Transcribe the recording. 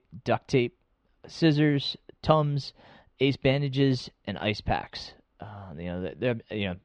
duct tape scissors tums ace bandages and ice packs uh, you know you know